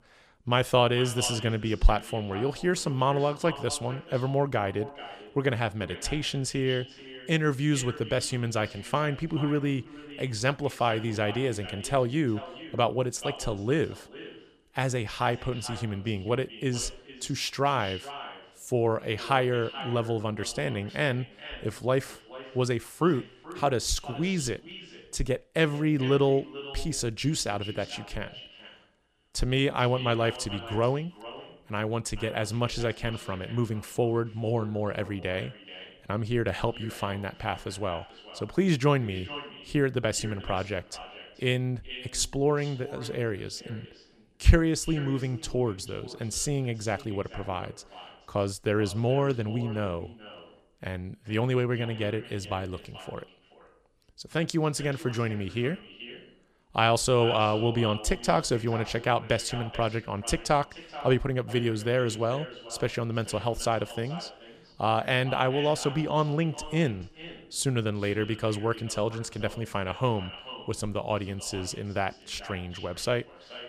My thought is this is going to be a platform where you'll hear some monologues like this one, Evermore Guided. We're going to have meditations here, interviews with the best humans I can find, people who really exemplify these ideas and can tell you about what it's like to live as a high potency human being, what it is to strive for a higher level of understanding. And if life was a fruit, how to squeeze it to get every little piece of juice out of it that you can. To me, I want my life to be growing and I want to get as much as I can from it, moving forward more and more every day. And I'm here to help you find that path as well. So please join me here at the Best Human Project in exploring those areas and curiously moving towards those and seeing exactly what it provides because there is more than we know. And the only way we're going to get it is by looking for it so thank you once again for joining me here i also uh, will be on tiktok so if you want to check out best human project on tiktok i'll be putting up videos there as well especially on the mental health side of things uh, and i will also be on linkedin sooner than later because work intelligence can definitely find a home with some of the audiences in that strange website